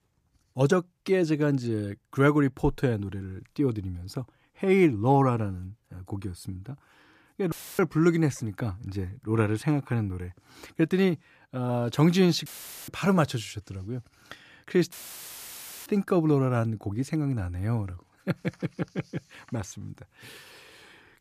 어저께 제가 이제 그레고리 포터의 노래를 띄워드리면서 헤이 hey 로라라는 곡이었습니다. 로라를 부르긴 했으니까 이제 로라를 생각하는 노래. 그랬더니 정지윤 씨가 어저께 바로 맞춰주셨더라고요. 크리스토퍼 'Think of Laura'라는 곡이 생각이 나네요.라고 맞습니다.